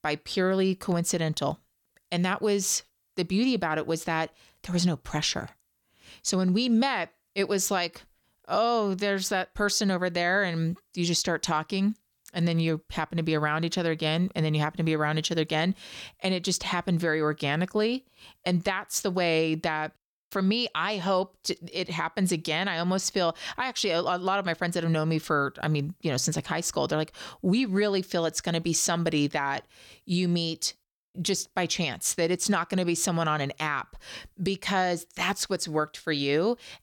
by purely coincidental and that was the beauty about it was that there was no pressure. So when we met, it was like, oh, there's that person over there, and you just start talking, and then you happen to be around each other again, and then you happen to be around each other again. And it just happened very organically. And that's the way that for me, I hope it happens again. I almost feel, I actually, a lot of my friends that have known me for, I mean, you know, since like high school, they're like, we really feel it's going to be somebody that you meet just by chance that it's not going to be someone on an app because that's what's worked for you